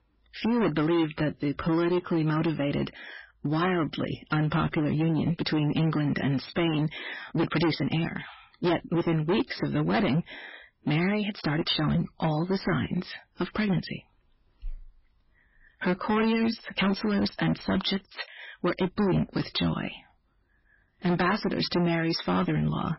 Few had believed that the politically motivated, wildly unpopular union between England and Spain would produce an heir, yet within weeks of the wedding, Mary had started showing all the signs of pregnancy. Her courtiers, counselors, and subjects were ebullient with joy. Ambassadors to Mary's father in law,